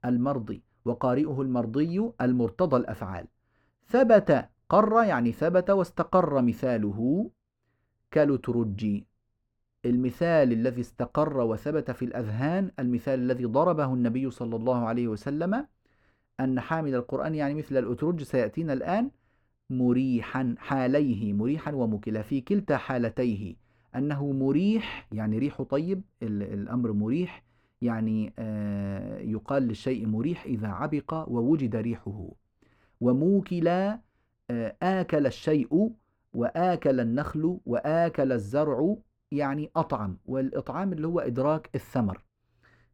المرضي وقارئه المرضي المرتضى الافعال ثبت قر يعني ثبت واستقر مثاله كالوترج المثال الذي استقر وثبت في الاذهان المثال الذي ضربه النبي صلى الله عليه وسلم ان حامل القران يعني مثل الاترج سياتينا الان مريحا حاليه مريحا وموكلا في كلتا حالتيه انه مريح يعني ريحه طيب الامر مريح يعني يقال للشيء مريح اذا عبق ووجد ريحه وموكلا اكل الشيء واكل النخل واكل الزرع يعني اطعم والاطعام اللي هو ادراك الثمر.